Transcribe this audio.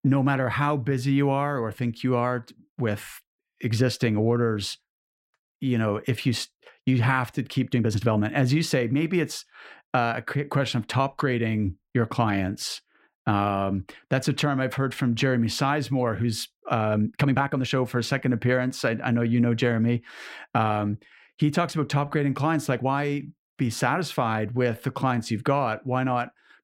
no matter how busy you are or think you are with existing orders, you know if you you have to keep doing business development. As you say, maybe it's a question of top grading your clients. Um, that's a term I've heard from Jeremy Sizemore, who's um coming back on the show for a second appearance. I, I know you know Jeremy. Um, he talks about top grading clients. Like, why be satisfied with the clients you've got? Why not